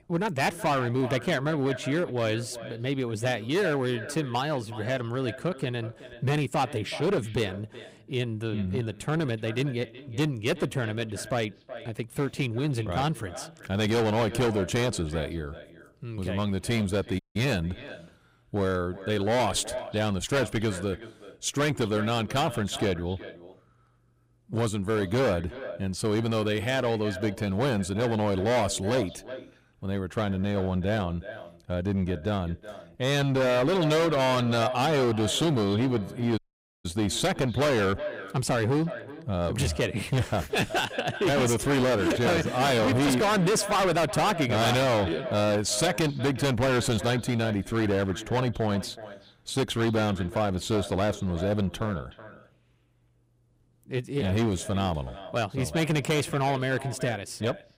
We're not that far removed. I can't remember which year it was, but maybe it was that year where Tim Miles had them really cooking, and many thought they should have been in the mm-hmm. in the tournament. They didn't get didn't get the tournament, despite. I think 13 wins in right. conference. I think Illinois killed their chances that year. Okay. It Was among the teams at the end where they lost down the stretch because the strength of their non-conference schedule wasn't very good. And so even though they had all those Big 10 wins and Illinois lost late when they were trying to nail one down, it uh, didn't get done. And a uh, little note on uh, IO Dosumu, he would he is the second player. I'm sorry, who? Uh, I'm just kidding. Yeah. Guy he's, with the three letters. Yes. I mean, we've he, just gone this far without talking about it. I know. It. Uh, second Big Ten player since 1993 to average 20 points, six rebounds, and five assists. The last one was Evan Turner. It, yeah. And he was phenomenal. Well, so. he's making a case for an All American status. Yep,